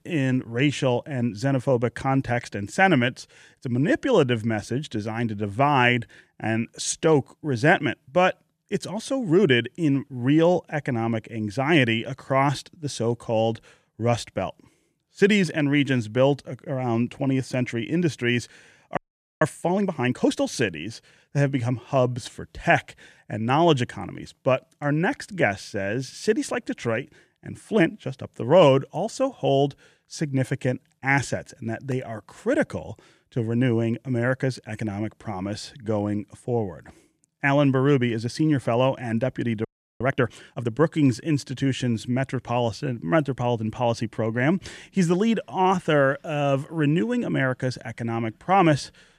in racial and xenophobic context and sentiments. It's a manipulative message designed to divide and stoke resentment. But it's also rooted in real economic anxiety across the so called Rust Belt. Cities and regions built around 20th century industries are falling behind coastal cities that have become hubs for tech and knowledge economies. But our next guest says cities like Detroit and Flint, just up the road, also hold significant assets and that they are critical to renewing America's economic promise going forward. Alan Baruby is a senior fellow and deputy director of the Brookings Institution's Metropolitan Policy Program. He's the lead author of "Renewing America's Economic Promise